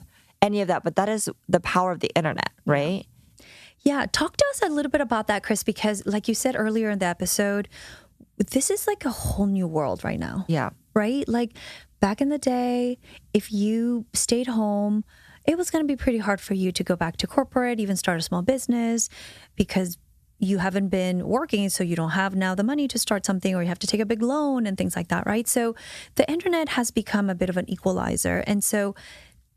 any of that, but that is the power of the internet, right? Yeah. Talk to us a little bit about that, Chris, because like you said earlier in the episode, this is like a whole new world right now. Yeah. Right? Like back in the day, if you stayed home, it was going to be pretty hard for you to go back to corporate, even start a small business because you haven't been working. So you don't have now the money to start something or you have to take a big loan and things like that. Right? So the internet has become a bit of an equalizer. And so